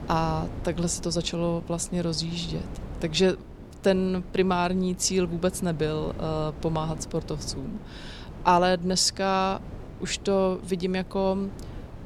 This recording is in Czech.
A takhle se to začalo vlastně rozjíždět. Takže ten primární cíl vůbec nebyl pomáhat sportovcům. Ale dneska už to vidím jako